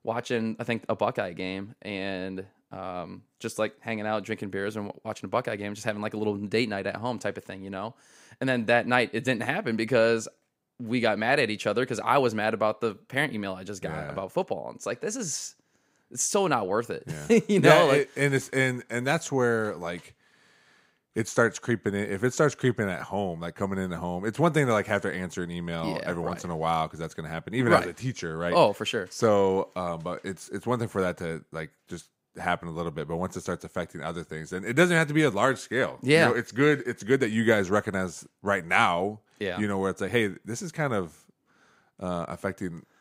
Watching, I think a Buckeye game, and um, just like hanging out, drinking beers, and watching a Buckeye game, just having like a little date night at home type of thing, you know. And then that night, it didn't happen because we got mad at each other because I was mad about the parent email I just got yeah. about football. And It's like this is it's so not worth it, yeah. you know. Yeah, like, it, and it's and and that's where like. It starts creeping in if it starts creeping at home, like coming in at home. It's one thing to like have to answer an email yeah, every right. once in a while because that's going to happen, even right. as a teacher, right? Oh, for sure. So, uh, but it's it's one thing for that to like just happen a little bit, but once it starts affecting other things, and it doesn't have to be a large scale. Yeah, you know, it's good. It's good that you guys recognize right now. Yeah. you know where it's like, hey, this is kind of uh, affecting